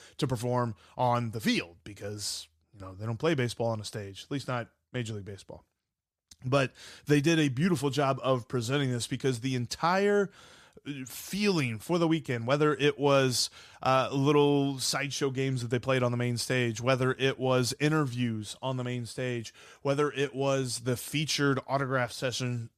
to perform on the field because you know, they don't play baseball on a stage, at least not major league baseball, but they did a beautiful job of presenting this because the entire feeling for the weekend, whether it was a uh, little sideshow games that they played on the main stage, whether it was interviews on the main stage, whether it was the featured autograph session